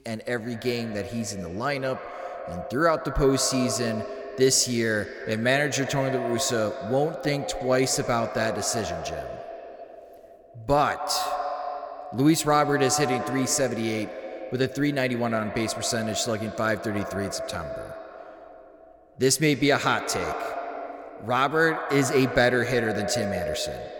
and every game that he's in the lineup and throughout the postseason. This year, and manager Tony Russo won't think twice about that decision, Jim. But Luis Robert is hitting 378 with a 391 on base percentage, slugging 533 in September. This may be a hot take. Robert is a better hitter than Tim Anderson.